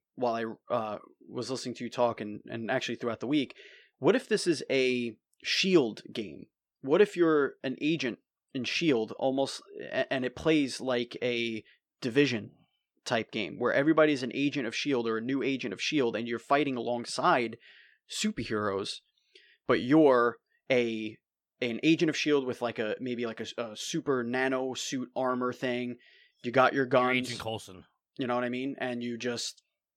while i uh, was listening to you talk and, and actually throughout the week what if this is a shield game what if you're an agent in shield almost and it plays like a division type game where everybody's an agent of shield or a new agent of shield and you're fighting alongside superheroes but you're a an agent of shield with like a maybe like a, a super nano suit armor thing you got your guns. Colson. You know what I mean? And you just